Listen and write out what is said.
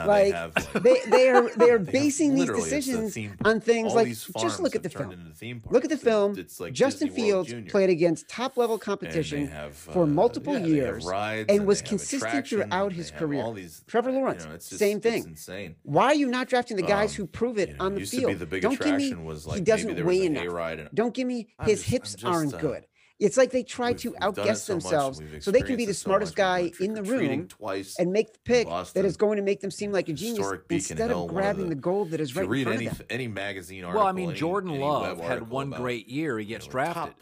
like they, they are they are basing these decisions on things like just look at the film look at the film justin fields played against top level competition for multiple years and was consistent throughout his career trevor lawrence same thing why are you not drafting the guys who prove it on the field don't give me he doesn't weigh enough don't give me his hips aren't good it's like they try to outguess themselves so they can be the smartest guy in the room and make the pick that is going to make them seem like a genius instead of grabbing the gold that is right in front of them. Well, I mean, Jordan Love had one great year, he gets drafted.